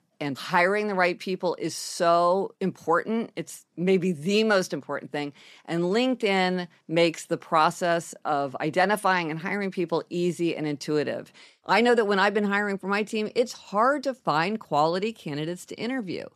And hiring the right people is so important. It's maybe the most important thing. And LinkedIn makes the process of identifying and hiring people easy and intuitive. I know that when I've been hiring for my team, it's hard to find quality candidates to interview.